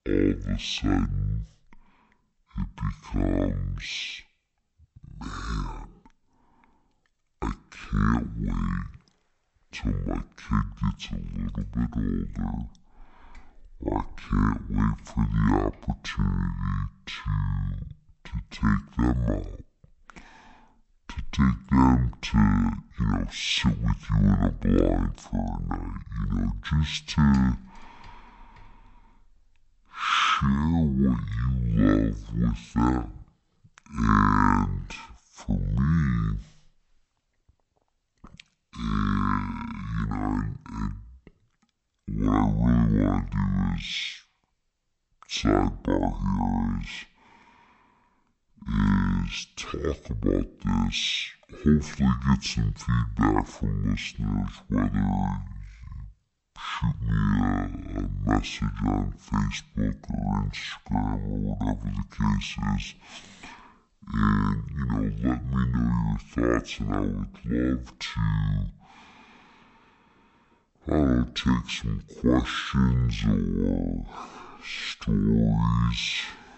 all of a sudden it becomes man, I can't wait my kid gets a little bit older, or I can't wait for the opportunity to, to take them out, to take them to, you know, sit with you in a blind for a night, you know, just to share what you love with them. And for me, it, you know, and, and what I really want to do is sidebar here is, is talk about this, hopefully get some feedback from listeners, whether you shoot me a, a message on Facebook or Instagram or whatever the case is. And you know, let me know your thoughts, and I would love to—I don't know—take some questions or stories